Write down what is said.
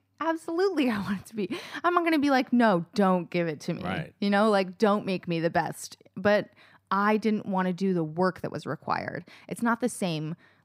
absolutely, I wanted to be. I'm not going to be like, no, don't give it to me. Right. You know, like, don't make me the best. But I didn't want to do the work that was required. It's not the same.